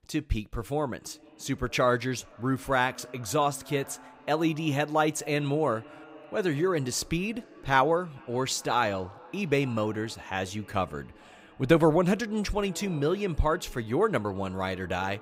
to peak performance. Superchargers, roof racks, exhaust kits, LED headlights, and more. Whether you're into speed, power, or style, eBay Motors has you covered. With over 122 million parts for your number one ride or die,